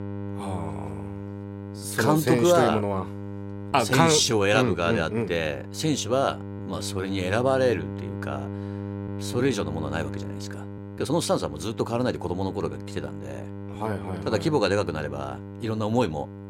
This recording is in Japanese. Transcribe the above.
、はあ、は監督は選手を選ぶ側であってあ、うんうんうん、選手はまあそれに選ばれるというかそれ以上のものはないわけじゃないですかけどそのスタンスはもうずっと変わらないで子供の頃から来てたんで、はいはいはい、ただ規模がでかくなればいろんな思いも